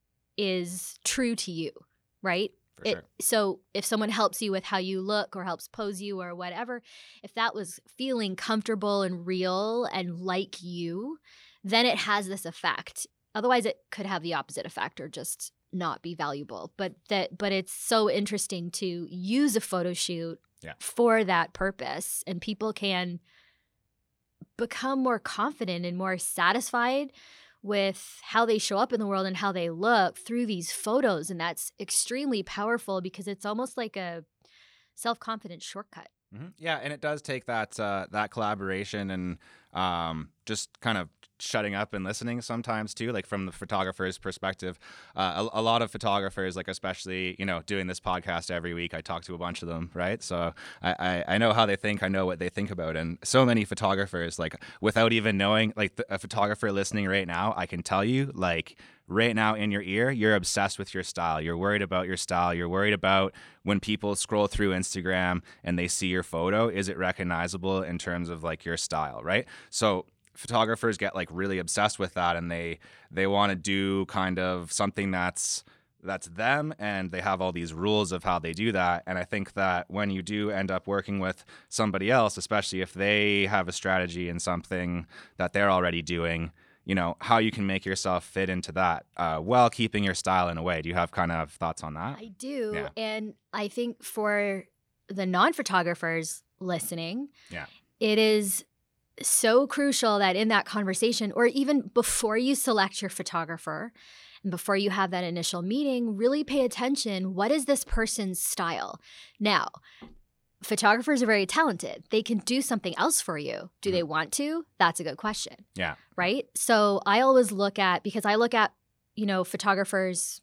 is true to you, right? It, sure. So if someone helps you with how you look or helps pose you or whatever, if that was feeling comfortable and real and like you, then it has this effect. Otherwise it could have the opposite effect or just not be valuable. but that but it's so interesting to use a photo shoot yeah. for that purpose and people can become more confident and more satisfied. With how they show up in the world and how they look through these photos, and that's extremely powerful because it's almost like a self-confident shortcut. Mm-hmm. Yeah, and it does take that uh, that collaboration and um, just kind of shutting up and listening sometimes too like from the photographer's perspective uh, a, a lot of photographers like especially you know doing this podcast every week i talk to a bunch of them right so i i, I know how they think i know what they think about and so many photographers like without even knowing like th- a photographer listening right now i can tell you like right now in your ear you're obsessed with your style you're worried about your style you're worried about when people scroll through instagram and they see your photo is it recognizable in terms of like your style right so photographers get like really obsessed with that and they they want to do kind of something that's that's them and they have all these rules of how they do that and i think that when you do end up working with somebody else especially if they have a strategy and something that they're already doing you know how you can make yourself fit into that uh, while keeping your style in a way do you have kind of thoughts on that i do yeah. and i think for the non photographers listening yeah it is so crucial that in that conversation, or even before you select your photographer and before you have that initial meeting, really pay attention what is this person's style? Now, photographers are very talented. They can do something else for you. Do mm-hmm. they want to? That's a good question. Yeah. Right. So I always look at, because I look at, you know, photographers'